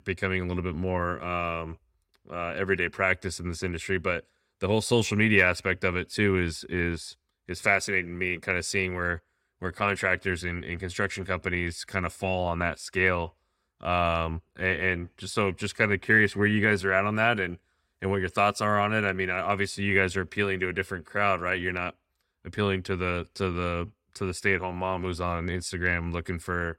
becoming a little bit more um uh everyday practice in this industry. But the whole social media aspect of it too is is is fascinating to me. Kind of seeing where where contractors and, and construction companies kind of fall on that scale, um, and, and just so just kind of curious where you guys are at on that and and what your thoughts are on it. I mean, obviously you guys are appealing to a different crowd, right? You're not appealing to the to the to the stay at home mom who's on Instagram looking for